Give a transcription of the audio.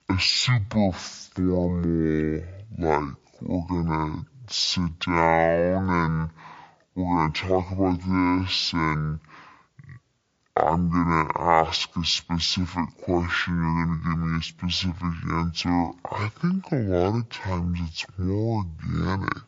a super formal like we're gonna sit down and we're gonna talk about this and i'm gonna ask a specific question you're gonna give me a specific answer i think a lot of times it's more